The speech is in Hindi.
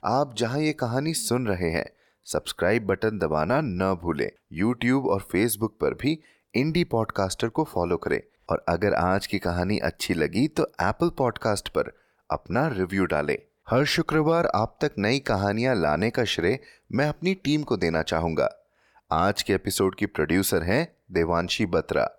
आप जहां ये कहानी सुन रहे हैं सब्सक्राइब बटन दबाना न भूले यूट्यूब और फेसबुक पर भी इंडी पॉडकास्टर को फॉलो करें और अगर आज की कहानी अच्छी लगी तो Apple पॉडकास्ट पर अपना रिव्यू डालें। हर शुक्रवार आप तक नई कहानियां लाने का श्रेय मैं अपनी टीम को देना चाहूंगा आज के एपिसोड की प्रोड्यूसर हैं देवांशी बत्रा